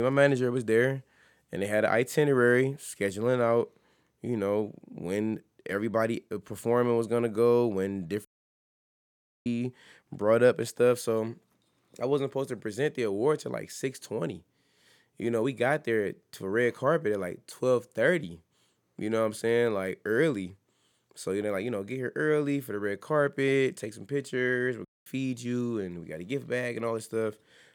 my manager was there, and they had an itinerary scheduling out, you know, when everybody performing was going to go, when different be brought up and stuff. So I wasn't supposed to present the award till like 620. You know, we got there to red carpet at like 1230, you know what I'm saying, like early so you know like you know get here early for the red carpet take some pictures we're feed you and we got a gift bag and all this stuff